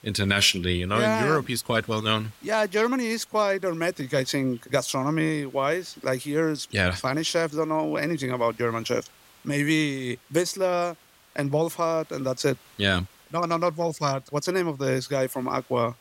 internationally. You know, yeah. in Europe he's quite well known. Yeah, Germany is quite hermetic, I think, gastronomy wise. Like here, yeah. Spanish chefs don't know anything about German chefs. Maybe Wissler and Wolfhard, and that's it. Yeah. No, no, not Wolfhard. What's the name of this guy from Aqua?